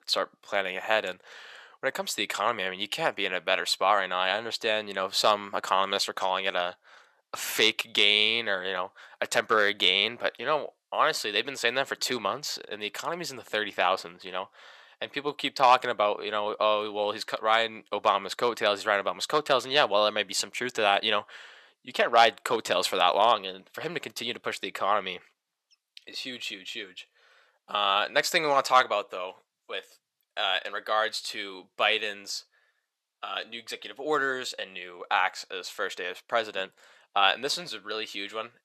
start planning ahead. And when it comes to the economy, I mean, you can't be in a better spot right now. I understand, you know, some economists are calling it a, a fake gain or you know a temporary gain, but you know, honestly, they've been saying that for two months, and the economy's in the thirty thousands, you know. And people keep talking about, you know, oh well, he's cut riding Obama's coattails. He's riding Obama's coattails, and yeah, well, there may be some truth to that. You know, you can't ride coattails for that long, and for him to continue to push the economy is huge, huge, huge. Uh, next thing we want to talk about, though, with uh, in regards to Biden's uh, new executive orders and new acts as first day as president, uh, and this one's a really huge one.